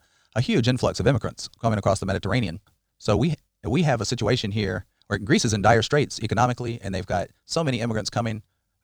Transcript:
a huge influx of immigrants coming across the Mediterranean. So we we have a situation here where Greece is in dire straits economically and they've got so many immigrants coming,